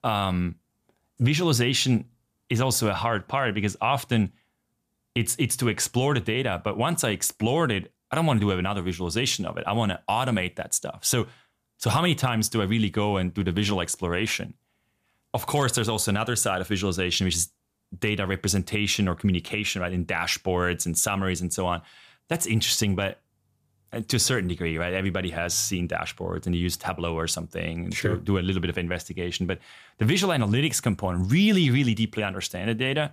Um, visualization is also a hard part because often it's it's to explore the data. But once I explored it, I don't want to do another visualization of it. I want to automate that stuff. So, so how many times do I really go and do the visual exploration? Of course, there's also another side of visualization, which is data representation or communication, right? In dashboards and summaries and so on. That's interesting, but to a certain degree, right? Everybody has seen dashboards and you use Tableau or something and sure. do a little bit of investigation. But the visual analytics component, really, really deeply understand the data.